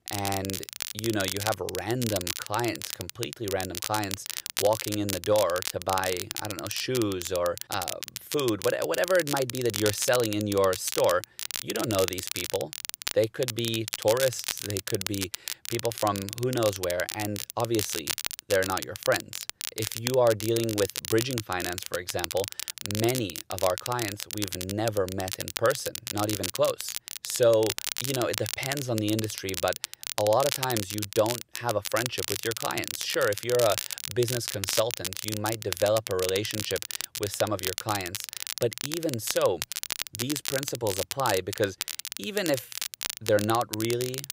and you know, you have random clients, completely random clients walking in the door to buy, I don't know, shoes or uh, food, whatever it might be that you're selling in your store. You don't know these people. They could be tourists, they could be people from who knows where, and obviously they're not your friends. If you are dealing with bridging finance, for example, many of our clients we've never met in person, not even close. So, you know, it depends on the industry, but a lot of times you don't have a friendship with your clients. Sure, if you're a business consultant, you might develop a relationship with some of your clients, but even so, these principles apply because even if they're not really